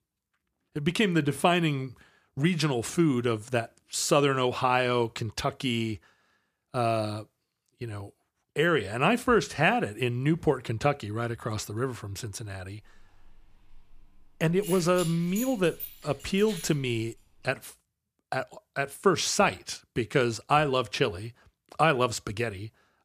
It became the defining regional food of that southern Ohio, Kentucky, uh, you know, area. And I first had it in Newport, Kentucky, right across the river from Cincinnati, and it was a meal that appealed to me at f- at, at first sight because I love chili. I love spaghetti.